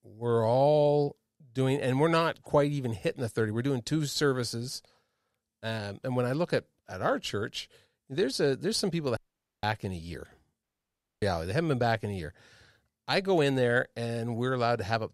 We're all doing, and we're not quite even hitting the 30. We're doing two services. Um, and when I look at, at our church there's a there's some people that back in a year reality they haven't been back in a year i go in there and we're allowed to have up